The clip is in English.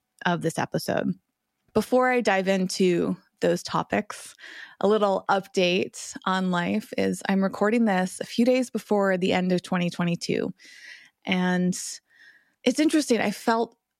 of this episode. Before I dive into those topics, a little update on life is I'm recording this a few days before the end of 2022. And it's interesting, I felt